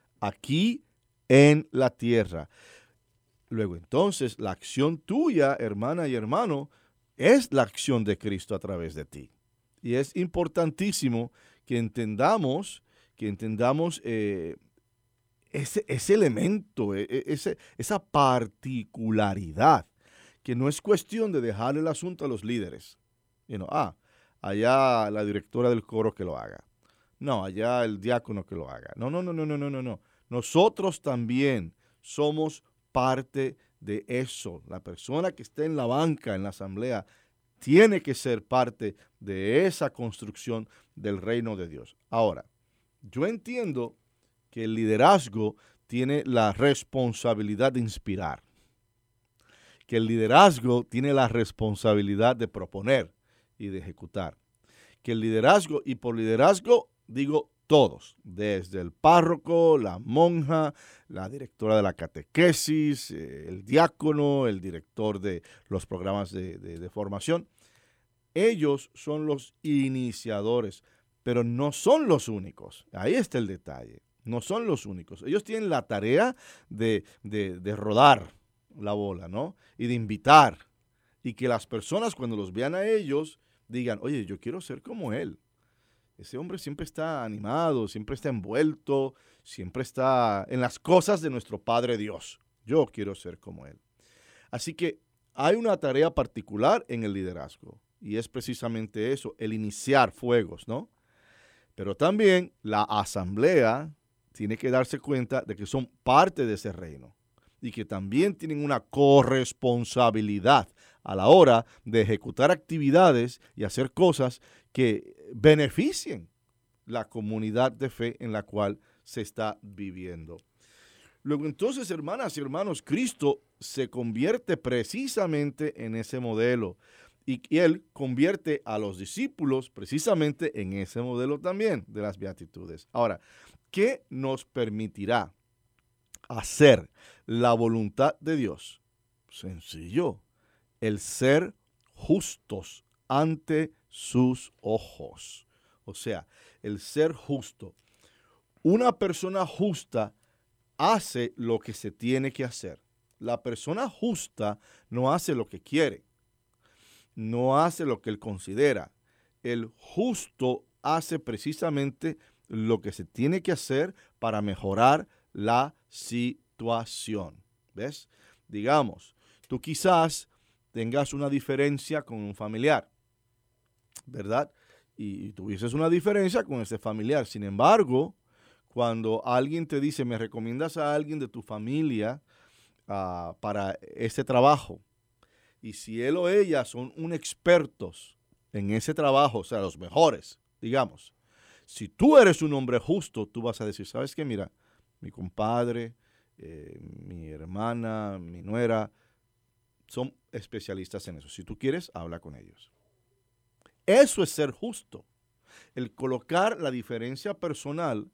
aquí en la tierra. Luego entonces, la acción tuya, hermana y hermano, es la acción de Cristo a través de ti. Y es importantísimo que entendamos que entendamos eh, ese, ese elemento, eh, ese, esa particularidad, que no es cuestión de dejarle el asunto a los líderes. You know, ah, allá la directora del coro que lo haga. No, allá el diácono que lo haga. No, no, no, no, no, no, no. no. Nosotros también somos parte de eso. La persona que esté en la banca, en la asamblea tiene que ser parte de esa construcción del reino de Dios. Ahora, yo entiendo que el liderazgo tiene la responsabilidad de inspirar, que el liderazgo tiene la responsabilidad de proponer y de ejecutar, que el liderazgo, y por liderazgo digo... Todos, desde el párroco, la monja, la directora de la catequesis, el diácono, el director de los programas de, de, de formación, ellos son los iniciadores, pero no son los únicos. Ahí está el detalle, no son los únicos. Ellos tienen la tarea de, de, de rodar la bola, ¿no? Y de invitar. Y que las personas cuando los vean a ellos digan, oye, yo quiero ser como él. Ese hombre siempre está animado, siempre está envuelto, siempre está en las cosas de nuestro Padre Dios. Yo quiero ser como él. Así que hay una tarea particular en el liderazgo y es precisamente eso, el iniciar fuegos, ¿no? Pero también la asamblea tiene que darse cuenta de que son parte de ese reino y que también tienen una corresponsabilidad a la hora de ejecutar actividades y hacer cosas que beneficien la comunidad de fe en la cual se está viviendo. Luego, entonces, hermanas y hermanos, Cristo se convierte precisamente en ese modelo y, y Él convierte a los discípulos precisamente en ese modelo también de las beatitudes. Ahora, ¿qué nos permitirá hacer la voluntad de Dios? Sencillo, el ser justos ante Dios sus ojos o sea el ser justo una persona justa hace lo que se tiene que hacer la persona justa no hace lo que quiere no hace lo que él considera el justo hace precisamente lo que se tiene que hacer para mejorar la situación ves digamos tú quizás tengas una diferencia con un familiar ¿Verdad? Y, y tuvieses una diferencia con este familiar. Sin embargo, cuando alguien te dice, me recomiendas a alguien de tu familia uh, para este trabajo, y si él o ella son un expertos en ese trabajo, o sea, los mejores, digamos, si tú eres un hombre justo, tú vas a decir, ¿sabes qué? Mira, mi compadre, eh, mi hermana, mi nuera, son especialistas en eso. Si tú quieres, habla con ellos. Eso es ser justo, el colocar la diferencia personal